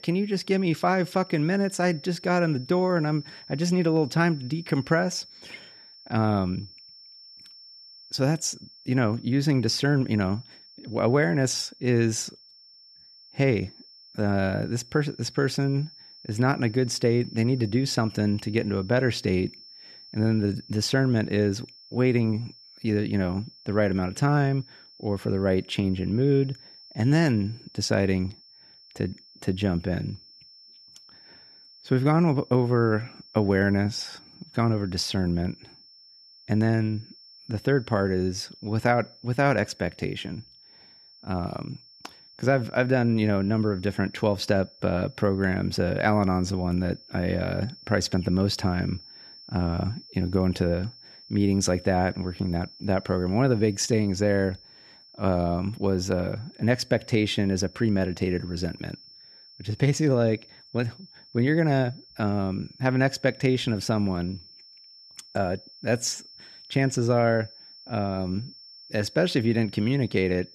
can you just give me 5 fucking minutes i just got in the door and i'm i just need a little time to decompress um so that's you know using discern you know Awareness is, hey, uh, this person, this person is not in a good state. They need to do something to get into a better state, and then the discernment is waiting either you know the right amount of time or for the right change in mood, and then deciding to, to jump in. So we've gone over awareness, we've gone over discernment, and then the third part is without without expectation. Um, because I've I've done you know a number of different twelve step uh, programs. Uh, Al-Anon's the one that I uh, probably spent the most time, uh, you know, going to meetings like that and working that that program. One of the big things there um, was uh, an expectation is a premeditated resentment, which is basically like when when you're gonna um, have an expectation of someone. Uh, that's chances are, um, especially if you didn't communicate it.